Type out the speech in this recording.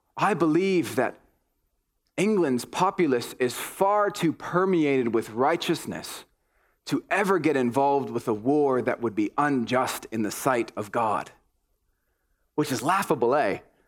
I believe that England's populace is far too permeated with righteousness to ever get involved with a war that would be unjust in the sight of God. Which is laughable,